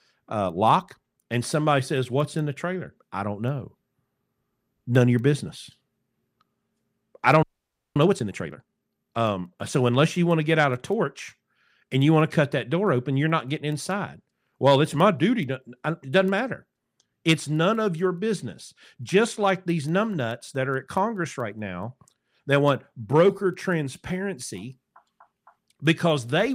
uh, lock, and somebody says, What's in the trailer? I don't know. None of your business. I don't know what's in the trailer. Um, so unless you want to get out a torch and you want to cut that door open, you're not getting inside. Well, it's my duty. To, it doesn't matter. It's none of your business. Just like these numbnuts that are at Congress right now, that want broker transparency because they